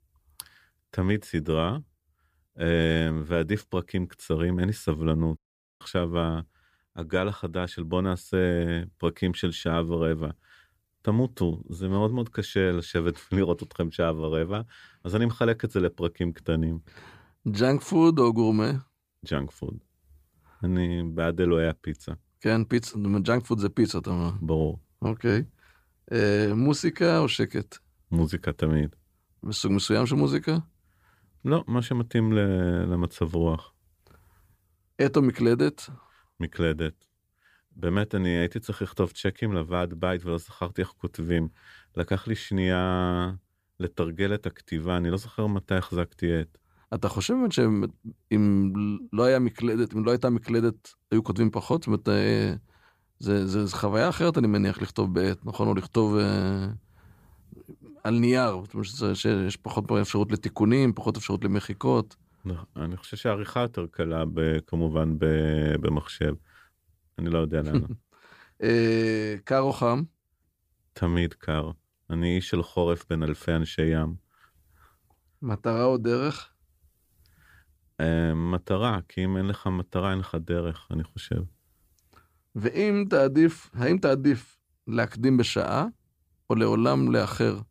תמיד סדרה uh, ועדיף פרקים קצרים אין לי סבלנות עכשיו הגל החדש של בוא נעשה פרקים של שעה ורבע תמותו זה מאוד מאוד קשה לשבת לראות אתכם שעה ורבע אז אני מחלק את זה לפרקים קטנים. ג'אנק פוד או גורמה? ג'אנק פוד. אני בעד אלוהי הפיצה. כן, פיצה, ג'אנק פוד זה פיצה, אתה אומר. ברור. אוקיי. אה, מוזיקה או שקט? מוזיקה תמיד. מסוג מסוים של מוזיקה? לא, מה שמתאים ל, למצב רוח. את או מקלדת? מקלדת. באמת, אני הייתי צריך לכתוב צ'קים לוועד בית ולא זכרתי איך כותבים. לקח לי שנייה לתרגל את הכתיבה, אני לא זוכר מתי החזקתי את. אתה חושב באמת שאם לא היה מקלדת, אם לא הייתה מקלדת היו כותבים פחות? זאת אומרת, זה חוויה אחרת אני מניח לכתוב בעת, נכון? או לכתוב על נייר, שיש פחות אפשרות לתיקונים, פחות אפשרות למחיקות. אני חושב שהעריכה יותר קלה כמובן במחשב, אני לא יודע לאן. קר או חם? תמיד קר, אני איש של חורף בין אלפי אנשי ים. מטרה או דרך? מטרה כי אם אין לך מטרה אין לך דרך אני חושב. ואם תעדיף האם תעדיף להקדים בשעה או לעולם לאחר